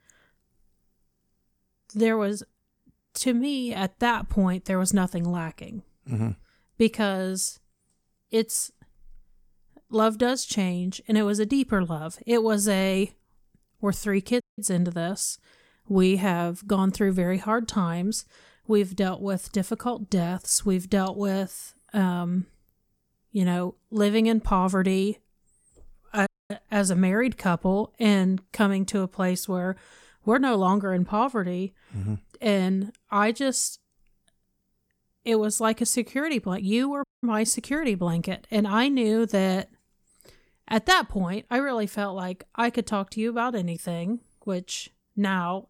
there was to me at that point, there was nothing lacking hmm uh-huh. Because it's love does change, and it was a deeper love. It was a we're three kids into this. We have gone through very hard times. We've dealt with difficult deaths. We've dealt with, um, you know, living in poverty uh, as a married couple and coming to a place where we're no longer in poverty. Mm-hmm. And I just, it was like a security blanket. You were my security blanket. And I knew that at that point, I really felt like I could talk to you about anything, which now,